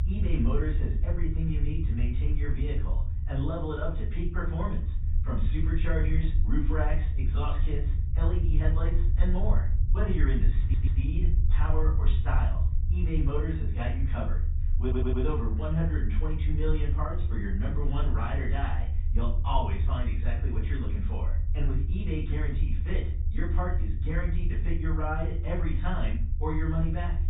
eBay Motors has everything you need to maintain your vehicle and level it up to peak performance from superchargers, roof racks, exhaust kits, LED headlights, and more. Whether you're into speed, power, or style, eBay Motors has got you covered. With over 122 million parts for your number one ride or die, you'll always find exactly what you're looking for. And with eBay Guaranteed Fit, your part is guaranteed to fit your ride every time or your money back.